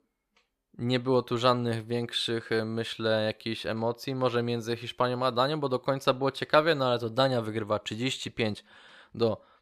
nie było tu żadnych większych, myślę, jakichś emocji. Może między Hiszpanią a Danią, bo do końca było ciekawie. No ale to Dania wygrywa 35 do